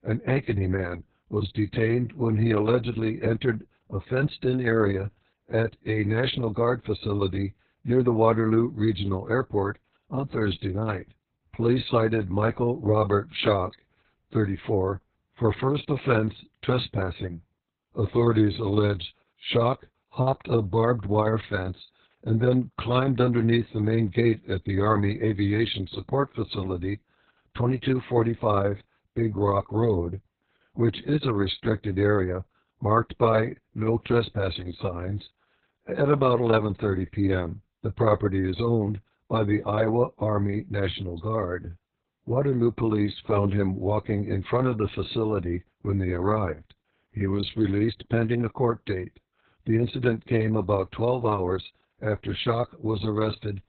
an ankeny man was detained when he allegedly entered a fenced in area at a national guard facility near the waterloo regional airport on thursday night police cited michael robert shock thirty four for first offense trespassing authorities allege shock hopped a barbed wire fence and then climbed underneath the main gate at the army aviation support facility 2245 big rock road which is a restricted area marked by no trespassing signs at about 1130 p.m. the property is owned by the iowa army national guard waterloo police found him walking in front of the facility when they arrived he was released pending a court date the incident came about 12 hours after Shock was arrested